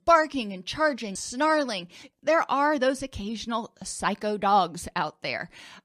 barking and charging snarling there are those occasional psycho dogs out there